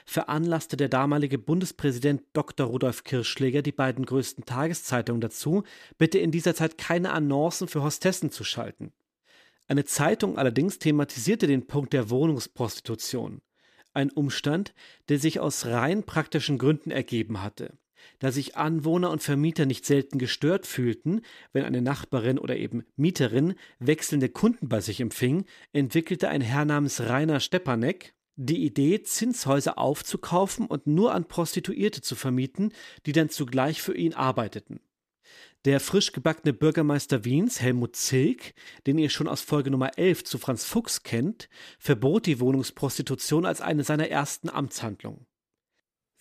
veranlasste der damalige Bundespräsident Dr. Rudolf Kirschläger die beiden größten Tageszeitungen dazu, bitte in dieser Zeit keine Annoncen für Hostessen zu schalten. Eine Zeitung allerdings thematisierte den Punkt der Wohnungsprostitution. Ein Umstand, der sich aus rein praktischen Gründen ergeben hatte. Da sich Anwohner und Vermieter nicht selten gestört fühlten, wenn eine Nachbarin oder eben Mieterin wechselnde Kunden bei sich empfing, entwickelte ein Herr namens Rainer Stepanek die Idee, Zinshäuser aufzukaufen und nur an Prostituierte zu vermieten, die dann zugleich für ihn arbeiteten. Der frischgebackene Bürgermeister Wiens Helmut Zilk, den ihr schon aus Folge Nummer 11 zu Franz Fuchs kennt, verbot die Wohnungsprostitution als eine seiner ersten Amtshandlungen.